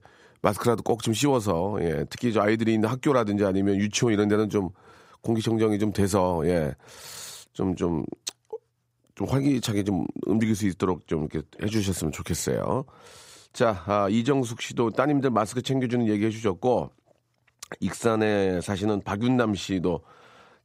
마스크라도 꼭좀 씌워서, 예, 특히 저 아이들이 있는 학교라든지 아니면 유치원 이런 데는 좀 공기청정이 좀 돼서, 예, 좀, 좀, 좀 활기차게 좀 움직일 수 있도록 좀 이렇게 해주셨으면 좋겠어요. 자, 아, 이정숙 씨도 따님들 마스크 챙겨주는 얘기 해주셨고, 익산에 사시는 박윤남 씨도